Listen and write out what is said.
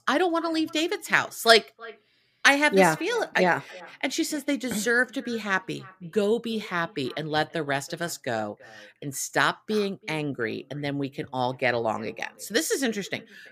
I don't want to leave David's house. Like, I have yeah. this feeling. Yeah. I-. And she says they deserve to be happy. Go be happy and let the rest of us go and stop being angry. And then we can all get along again. So this is interesting.